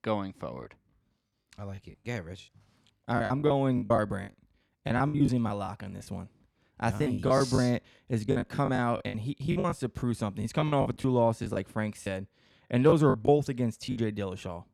going forward. I like it. Yeah, Rich. All right, I'm going Garbrandt, and I'm using my lock on this one. I nice. think Garbrandt is going to come out and he, he wants to prove something. He's coming off with two losses, like Frank said, and those are both against T.J. Dillashaw,